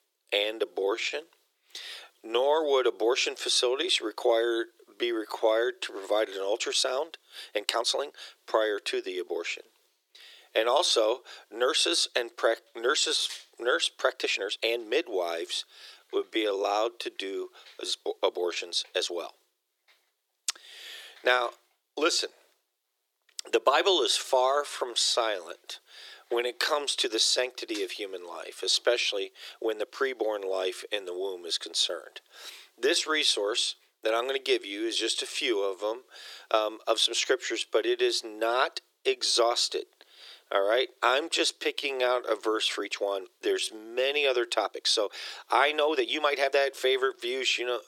and abortion nor would abortion facilities require, be required to provide an ultrasound and counseling prior to the abortion. and also nurses and pra- nurses, nurse practitioners and midwives would be allowed to do as bo- abortions as well. now listen the bible is far from silent when it comes to the sanctity of human life especially when the preborn life in the womb is concerned this resource that i'm going to give you is just a few of them um, of some scriptures but it is not exhausted all right i'm just picking out a verse for each one there's many other topics so i know that you might have that favorite view you know